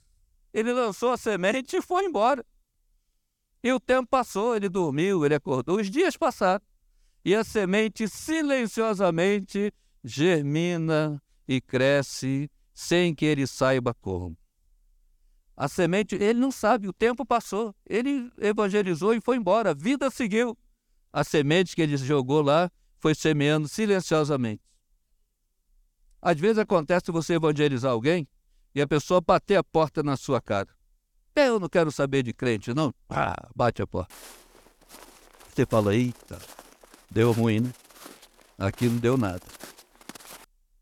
Ele lançou a semente e foi embora. E o tempo passou, ele dormiu, ele acordou, os dias passaram. E a semente silenciosamente germina e cresce, sem que ele saiba como. A semente, ele não sabe, o tempo passou. Ele evangelizou e foi embora, a vida seguiu. A semente que ele jogou lá foi semeando silenciosamente. Às vezes acontece você evangelizar alguém e a pessoa bater a porta na sua cara. Eu não quero saber de crente, não. Ah, bate a pó. Você fala, eita, deu ruim, né? Aqui não deu nada.